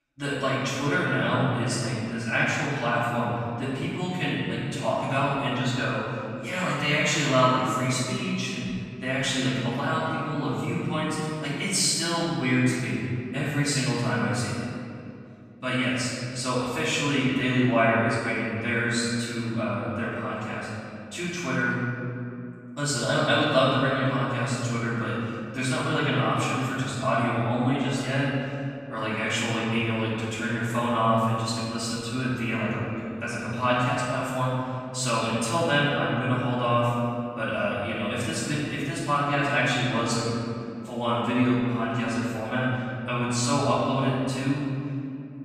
that like Twitter now is like this actual platform that people can like talk about and just go, yeah, like they actually allow like free speech and they actually like allow people of viewpoints. Like it's still weird to me every single time I see it. But yes, so officially Daily Wire is bringing theirs to uh their podcast to Twitter listen I, I would love to bring my podcast to twitter but there's not really like an option for just audio only just yet or like actual like being able like, to turn your phone off and just like listen to it via like, a, like a, as like a podcast platform so until then i'm gonna hold off but uh you know if this vid if this podcast actually was like a full on video podcast like format i would so upload it to uh